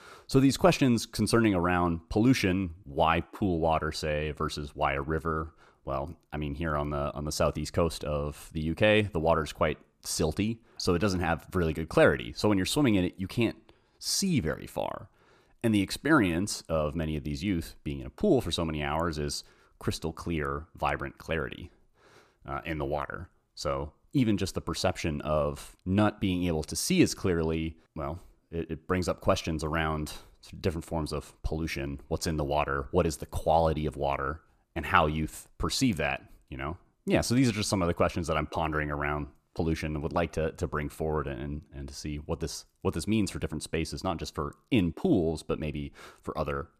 So these questions concerning around pollution, why pool water, say, versus why a river? Well, I mean here on the on the southeast coast of the UK, the water is quite. Silty, so it doesn't have really good clarity. So when you're swimming in it, you can't see very far. And the experience of many of these youth being in a pool for so many hours is crystal clear, vibrant clarity uh, in the water. So even just the perception of not being able to see as clearly, well, it, it brings up questions around different forms of pollution. What's in the water? What is the quality of water? And how youth perceive that, you know? Yeah, so these are just some of the questions that I'm pondering around pollution would like to, to bring forward and, and to see what this what this means for different spaces, not just for in pools, but maybe for other